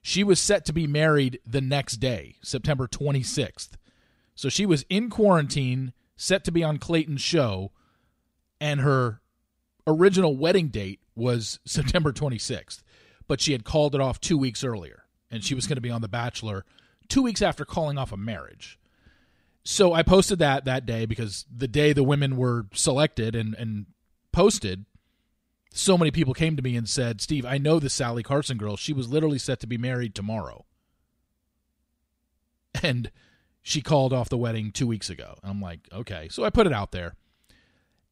she was set to be married the next day september 26th so she was in quarantine set to be on clayton's show and her original wedding date was september 26th but she had called it off two weeks earlier and she was going to be on the bachelor two weeks after calling off a marriage so i posted that that day because the day the women were selected and and posted so many people came to me and said steve i know the sally carson girl she was literally set to be married tomorrow and she called off the wedding two weeks ago i'm like okay so i put it out there